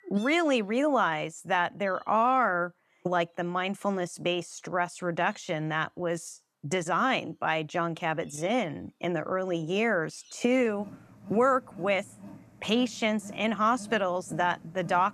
Really realize that there are like the mindfulness based stress reduction that was designed by John kabat Zinn in the early years to work with patients in hospitals that the